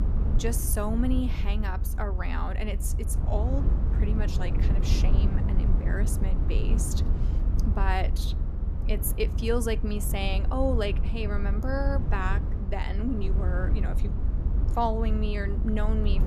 just so many hangups around and it's it's all pretty much like kind of shame and embarrassment based but it's it feels like me saying, oh, like, hey, remember back then when you were, you know, if you've following me or known me